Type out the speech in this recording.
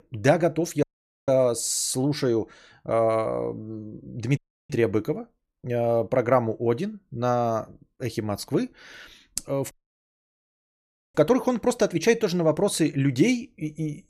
да, готов я слушаю Дмитрия Быкова. Программу Один на эхе Москвы, в которых он просто отвечает тоже на вопросы людей,